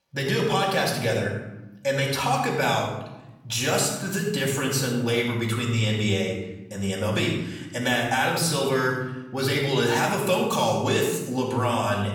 they do a podcast together and they talk about just the difference in labor between the nba and the mlb and that adam silver was able to have a phone call with lebron